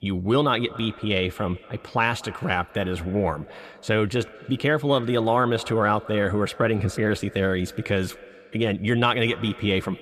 You will not get BPA from a plastic wrap that is warm. So just be careful of the alarmists who are out there who are spreading conspiracy theories because, again, you're not going to get BPA from